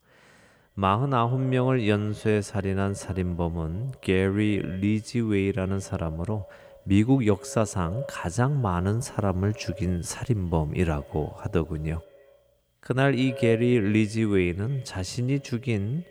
49명을 연쇄 살인한 살인범은 게리 리지 웨이라는 사람으로 미국 역사상 가장 많은 사람을 죽인 살인범이라고 하더군요. 그날 이 게리 리지 웨이는 자신이